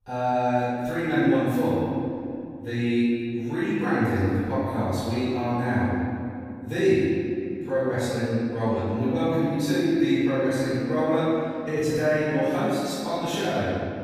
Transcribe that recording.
uh three men one full the rebranding of the podcast we are now the pro wrestling roll up and we welcome you to the pro wrestling roll up here today your hosts on the show